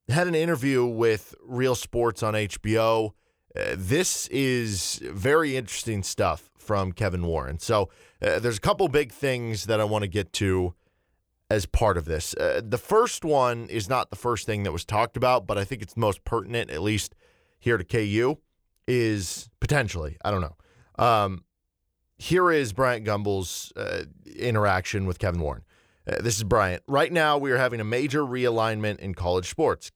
had an interview with Real Sports on HBO. Uh, this is very interesting stuff from Kevin Warren. So uh, there's a couple big things that I want to get to. As part of this, uh, the first one is not the first thing that was talked about, but I think it's the most pertinent, at least here to KU, is potentially. I don't know. Um, here is Bryant Gumbel's uh, interaction with Kevin Warren. Uh, this is Bryant. Right now, we are having a major realignment in college sports,